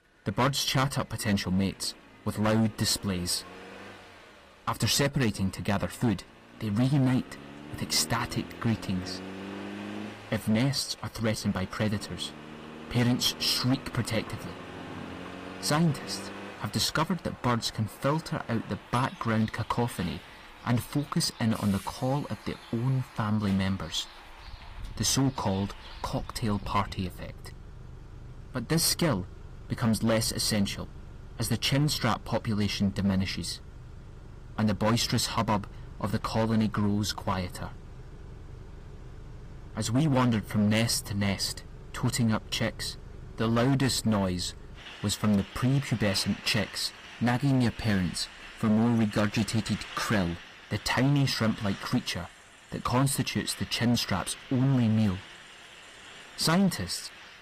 the birds chat up potential mates with loud displays. After separating to gather food, they reunite with ecstatic greetings. If nests are threatened by predators, parents shriek protectively. Scientists have discovered that birds can filter out the background cacophony. And focus in on the call of their own family members, the so called cocktail party effect. But this skill becomes less essential as the chinstrap population diminishes and the boisterous hubbub of the colony grows quieter. As we wandered from nest to nest, toting up chicks, the loudest noise was from the prepubescent chicks nagging their parents for more regurgitated krill the tiny shrimp-like creature that constitutes the chinstrap's only meal scientists